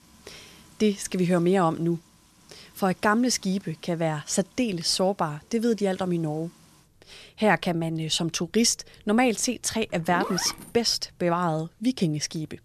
Det skal vi høre mere om nu. For at gamle skibe kan være særdeles sårbare, det ved de alt om i Norge. Her kan man øh, som turist normalt se tre af verdens bedst bevarede vikingeskibe.